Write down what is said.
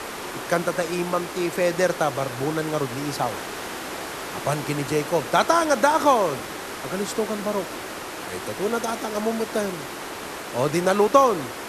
ikanta ta imam ti feder ta barbunan nga ni isaw napan ni Jacob tatang at nagalisto kan Barok ay katuna tatang amumutan o dinaluton